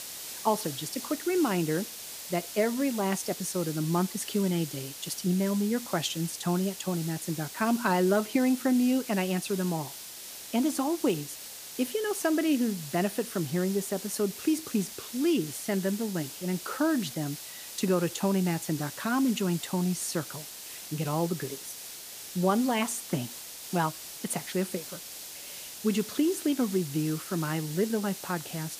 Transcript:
Also, just a quick reminder that every last episode of the month is Q&A day. Just email me your questions, tony at tonymatson.com. I love hearing from you and I answer them all. And as always, if you know somebody who's benefit from hearing this episode, please, please, please send them the link and encourage them to go to tonymatson.com and join Tony's circle and get all the goodies. One last thing. Well, it's actually a favor. Would you please leave a review for my Live the Life podcast?